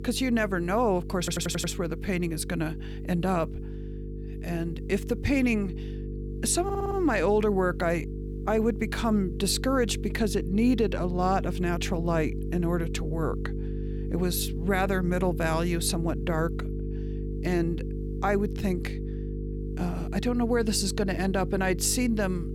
you never know, of course, where the painting is going to end up. And if the painting, some of my older work, I I would become discouraged because it needed a lot of natural light in order to work. It was rather middle value, somewhat dark, and i would think uh, i don't know where this is going to end up and i'd seen them